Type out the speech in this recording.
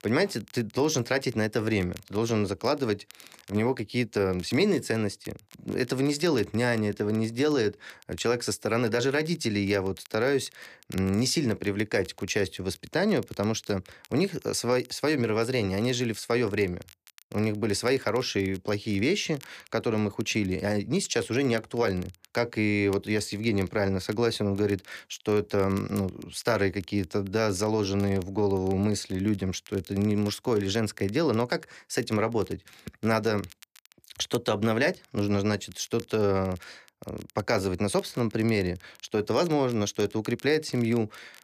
понимаете, ты должен тратить на это время, ты должен закладывать в него какие-то семейные ценности. Этого не сделает няня, этого не сделает человек со стороны. Даже родителей я вот стараюсь не сильно привлекать к участию в воспитании, потому что у них сво- свое мировоззрение, они жили в свое время. У них были свои хорошие и плохие вещи, которым их учили, и они сейчас уже не актуальны. Как и вот я с Евгением правильно согласен, он говорит, что это ну, старые какие-то, да, заложенные в голову мысли людям, что это не мужское или женское дело, но как с этим работать? Надо что-то обновлять, нужно, значит, что-то показывать на собственном примере, что это возможно, что это укрепляет семью.